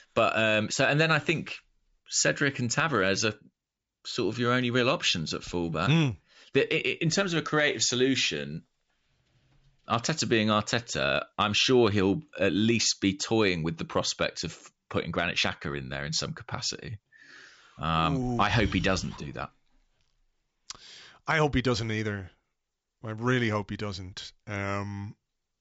But um so, and then I think Cedric and Tavares are sort of your only real options at fullback. Mm. But in terms of a creative solution, Arteta being Arteta, I'm sure he'll at least be toying with the prospect of putting Granite Shaka in there in some capacity. Um, I hope he doesn't do that. I hope he doesn't either i really hope he doesn't. Um,